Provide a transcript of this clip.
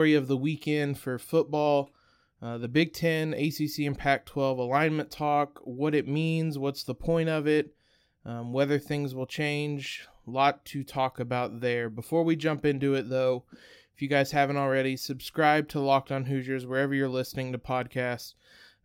of the weekend for football uh, the Big Ten ACC and Pac 12 alignment talk, what it means, what's the point of it, um, whether things will change, a lot to talk about there. Before we jump into it, though, if you guys haven't already, subscribe to Locked on Hoosiers wherever you're listening to podcasts.